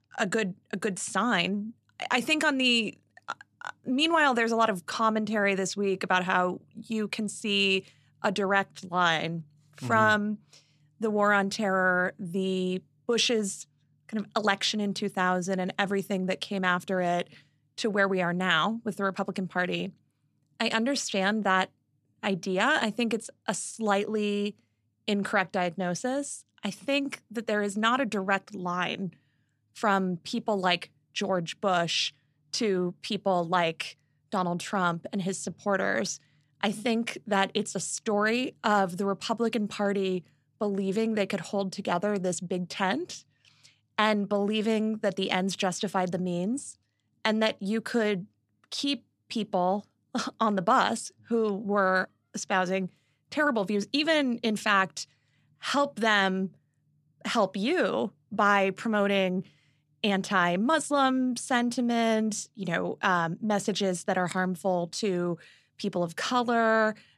a good a good sign. I think on the Meanwhile, there's a lot of commentary this week about how you can see a direct line from mm-hmm. the war on terror, the Bush's kind of election in 2000, and everything that came after it to where we are now with the Republican Party. I understand that idea. I think it's a slightly incorrect diagnosis. I think that there is not a direct line from people like George Bush. To people like Donald Trump and his supporters, I think that it's a story of the Republican Party believing they could hold together this big tent and believing that the ends justified the means and that you could keep people on the bus who were espousing terrible views, even in fact, help them help you by promoting. Anti Muslim sentiment, you know, um, messages that are harmful to people of color,